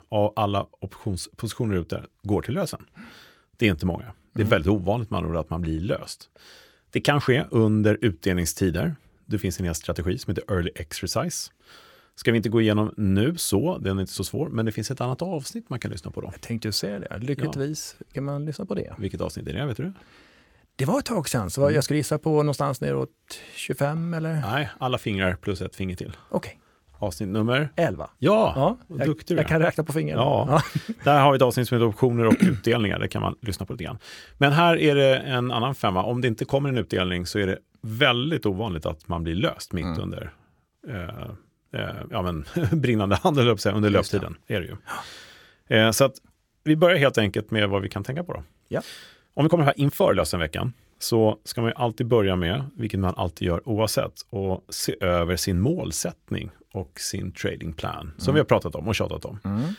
av alla optionspositioner ute går till lösen. Det är inte många. Det är väldigt mm. ovanligt med andra att man blir löst. Det kan ske under utdelningstider. Det finns en ny strategi som heter Early Exercise. Ska vi inte gå igenom nu, så, det är inte så svårt, men det finns ett annat avsnitt man kan lyssna på då. Jag tänkte ju säga det, lyckligtvis ja. kan man lyssna på det. Vilket avsnitt är det, vet du? Det var ett tag sedan, så mm. jag skulle gissa på någonstans neråt 25 eller? Nej, alla fingrar plus ett finger till. Okej. Okay. Avsnitt nummer? 11. Ja, ja du Jag kan räkna på fingrar. Ja, ja. Där har vi ett avsnitt med Optioner och utdelningar, det kan man lyssna på lite grann. Men här är det en annan femma, om det inte kommer en utdelning så är det väldigt ovanligt att man blir löst mm. mitt under eh, Ja, men, brinnande handel under Just löptiden. Är det ju. Yeah. Så att, vi börjar helt enkelt med vad vi kan tänka på. då. Yeah. Om vi kommer här inför lösenveckan så ska man ju alltid börja med, vilket man alltid gör oavsett, att se över sin målsättning och sin tradingplan, mm. som vi har pratat om och tjatat om. Mm.